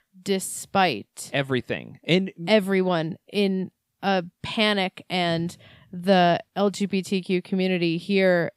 despite everything and everyone in a panic, and the LGBTQ community here